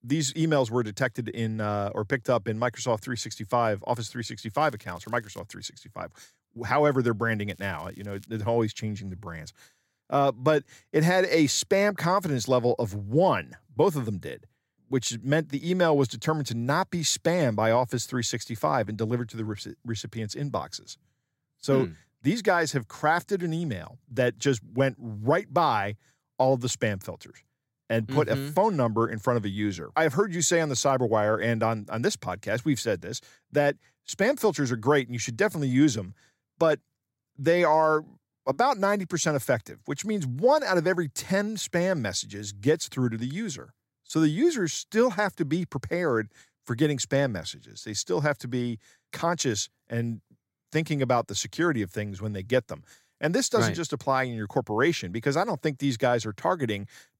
These emails were detected in uh, or picked up in Microsoft 365 Office 365 accounts or Microsoft 365. However, they're branding it now. You know, they're always changing the brands. Uh, but it had a spam confidence level of one. Both of them did, which meant the email was determined to not be spam by Office 365 and delivered to the recipients' inboxes. So mm. these guys have crafted an email that just went right by all of the spam filters. And put mm-hmm. a phone number in front of a user. I've heard you say on the Cyberwire and on, on this podcast, we've said this, that spam filters are great and you should definitely use them, but they are about 90% effective, which means one out of every 10 spam messages gets through to the user. So the users still have to be prepared for getting spam messages. They still have to be conscious and thinking about the security of things when they get them. And this doesn't right. just apply in your corporation because I don't think these guys are targeting